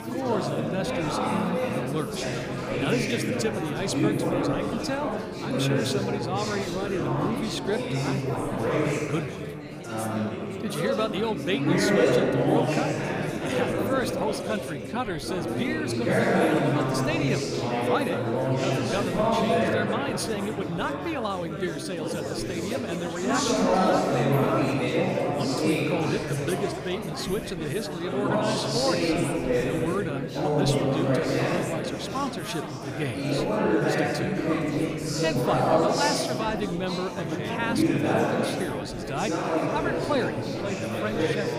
of investors in the lurch. Now, this is just the tip of the iceberg, as far as I can tell. I'm sure somebody's already writing the movie script, and I, I think it'll be a good one. Did you hear about the old bait and switch at the World Cup? Yeah, at first host country cutter says beer is going to be available at the stadium. Friday, the cutter government changed their mind saying it would not be allowing beer sales at the stadium and their reaction has not been good. One tweet called it the biggest bait and switch in the history of organized sports. No word on what this will do to the Budweiser sponsorship of the games. Stay tuned. And finally, the last surviving member of the cast of Hogan's Heroes has died. Robert Clary. He played the French chef